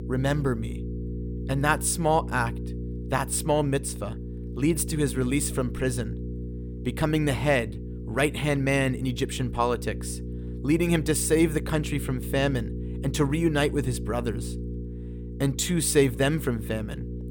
Remember me. And that small act, that small mitzvah, Leads to his release from prison, becoming the head, right hand man in Egyptian politics, leading him to save the country from famine and to reunite with his brothers, and to save them from famine,